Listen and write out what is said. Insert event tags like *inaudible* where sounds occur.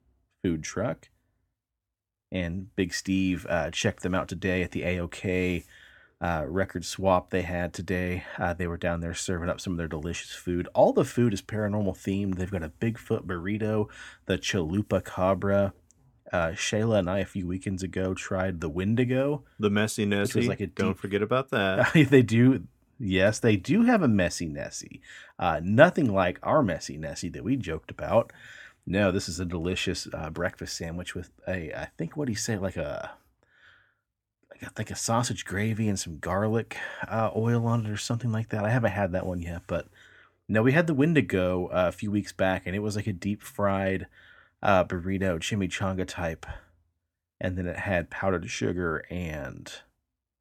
food truck. And Big Steve uh, checked them out today at the AOK uh, record swap they had today. Uh, they were down there serving up some of their delicious food. All the food is paranormal themed. They've got a Bigfoot burrito, the Chalupa Cabra. Uh, Shayla and I a few weekends ago tried the windigo. The messy Nessie. Like deep... Don't forget about that. *laughs* they do. Yes, they do have a messy Nessie. Uh, nothing like our messy Nessie that we joked about. No, this is a delicious uh, breakfast sandwich with a I think what do you say like a like I think a sausage gravy and some garlic uh, oil on it or something like that. I haven't had that one yet, but no, we had the windigo a few weeks back and it was like a deep fried. Uh, burrito, chimichanga type, and then it had powdered sugar and